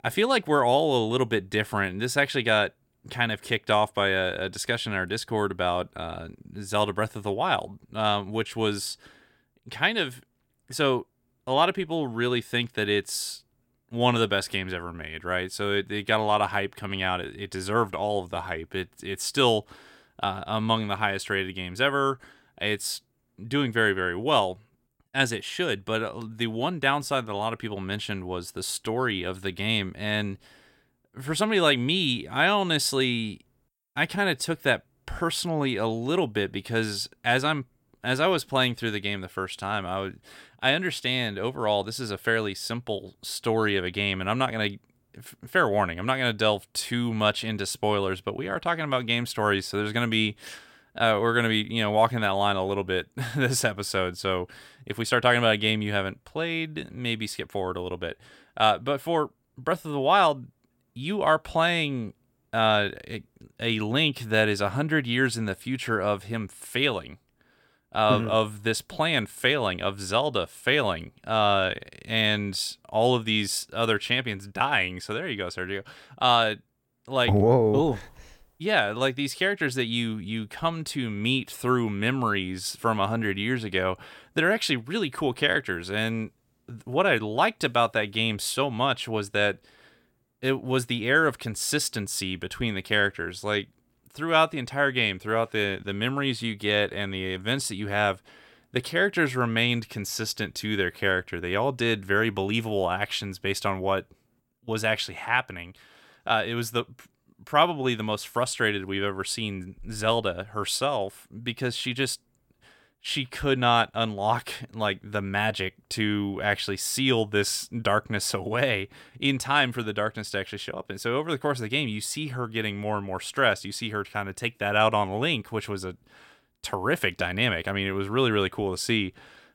I feel like we're all a little bit different. This actually got kind of kicked off by a, a discussion in our Discord about uh, Zelda Breath of the Wild, uh, which was kind of. So, a lot of people really think that it's one of the best games ever made, right? So, it, it got a lot of hype coming out. It, it deserved all of the hype. It, it's still uh, among the highest rated games ever. It's doing very, very well as it should but the one downside that a lot of people mentioned was the story of the game and for somebody like me I honestly I kind of took that personally a little bit because as I'm as I was playing through the game the first time I would I understand overall this is a fairly simple story of a game and I'm not going to f- fair warning I'm not going to delve too much into spoilers but we are talking about game stories so there's going to be uh, we're gonna be, you know, walking that line a little bit this episode. So, if we start talking about a game you haven't played, maybe skip forward a little bit. Uh, but for Breath of the Wild, you are playing uh, a Link that is hundred years in the future of him failing, of, mm. of this plan failing, of Zelda failing, uh, and all of these other champions dying. So there you go, Sergio. Uh, like. Whoa. Ooh yeah like these characters that you you come to meet through memories from 100 years ago that are actually really cool characters and th- what i liked about that game so much was that it was the air of consistency between the characters like throughout the entire game throughout the the memories you get and the events that you have the characters remained consistent to their character they all did very believable actions based on what was actually happening uh, it was the probably the most frustrated we've ever seen Zelda herself because she just she could not unlock like the magic to actually seal this darkness away in time for the darkness to actually show up. And so over the course of the game you see her getting more and more stressed. You see her kind of take that out on Link, which was a terrific dynamic. I mean, it was really really cool to see